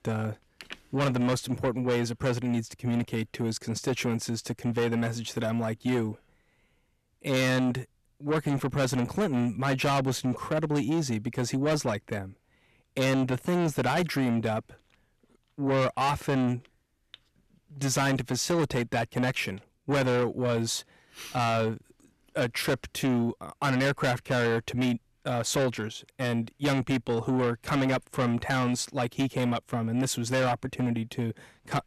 uh, one of the most important ways a president needs to communicate to his constituents is to convey the message that I'm like you, and working for President Clinton, my job was incredibly easy because he was like them, and the things that I dreamed up were often designed to facilitate that connection, whether it was uh, a trip to on an aircraft carrier to meet. Soldiers and young people who were coming up from towns like he came up from, and this was their opportunity to